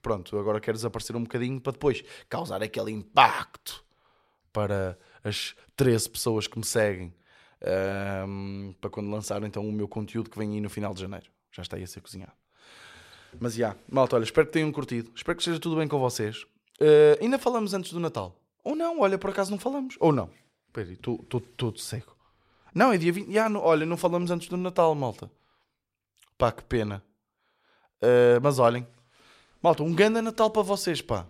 pronto. Agora quero desaparecer um bocadinho para depois causar aquele impacto. Para. As 13 pessoas que me seguem um, para quando lançaram então o meu conteúdo que vem aí no final de janeiro. Já está aí a ser cozinhado. Mas já, yeah, malta, olha, espero que tenham curtido, espero que esteja tudo bem com vocês. Uh, ainda falamos antes do Natal. Ou não, olha, por acaso não falamos? Ou não, estou tu, tu, tu, tu seco Não, é dia 20. Yeah, no, olha, não falamos antes do Natal, malta. Pá, que pena. Uh, mas olhem, malta, um grande Natal para vocês, pá.